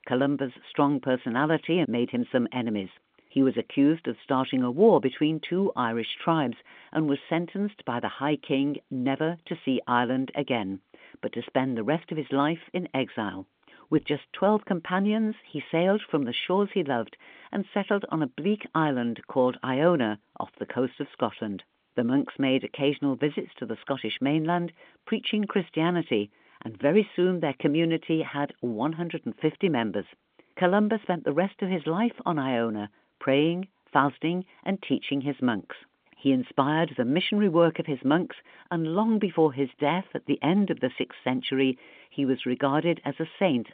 Columba's strong personality made him some enemies. He was accused of starting a war between two Irish tribes, and was sentenced by the High King never to see Ireland again, but to spend the rest of his life in exile. With just twelve companions, he sailed from the shores he loved and settled on a bleak island called Iona off the coast of Scotland. The monks made occasional visits to the Scottish mainland, preaching Christianity, and very soon their community had 150 members. Columba spent the rest of his life on Iona, praying, fasting, and teaching his monks. He inspired the missionary work of his monks, and long before his death at the end of the 6th century, he was regarded as a saint